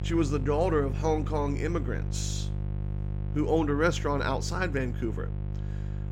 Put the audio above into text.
She was the daughter of Hong Kong immigrants who owned a restaurant outside vancouver